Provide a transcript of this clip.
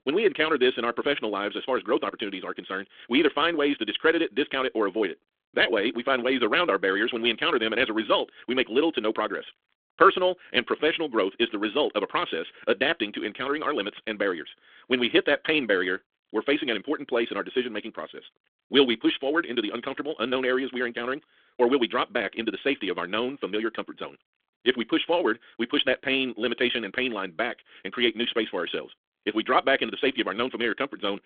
when we encounter this in our professional lives as far as growth opportunities are concerned we either find ways to discredit it discount it or avoid it that way, we find ways around our barriers when we encounter them, and as a result, we make little to no progress. Personal and professional growth is the result of a process adapting to encountering our limits and barriers. When we hit that pain barrier, we're facing an important place in our decision making process. Will we push forward into the uncomfortable, unknown areas we are encountering? or will we drop back into the safety of our known familiar comfort zone. If we push forward, we push that pain limitation and pain line back and create new space for ourselves. If we drop back into the safety of our known familiar comfort zone,